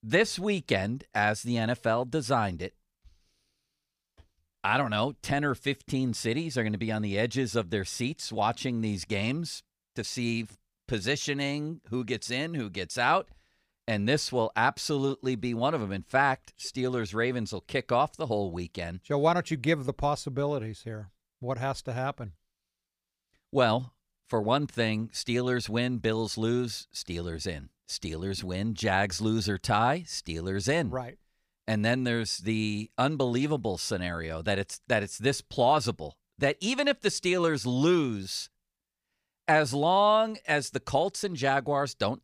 this weekend, as the NFL designed it, I don't know, 10 or 15 cities are going to be on the edges of their seats watching these games to see positioning, who gets in, who gets out. And this will absolutely be one of them. In fact, Steelers Ravens will kick off the whole weekend. Joe, why don't you give the possibilities here? What has to happen? Well, for one thing, Steelers win, Bills lose, Steelers in. Steelers win, Jags lose or tie, Steelers in. Right. And then there's the unbelievable scenario that it's that it's this plausible that even if the Steelers lose, as long as the Colts and Jaguars don't